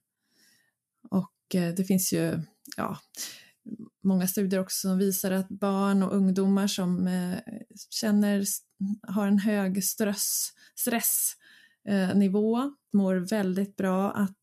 Och eh, det finns ju, ja, Många studier också som visar att barn och ungdomar som eh, känner har en hög stressnivå stress, eh, mår väldigt bra